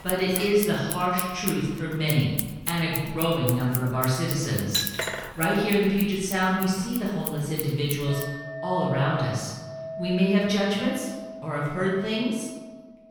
but it is the harsh truth for many and a growing number of our citizens. Right here in the Puget Sound we see the homeless individuals all around us. We may have judgments or have heard things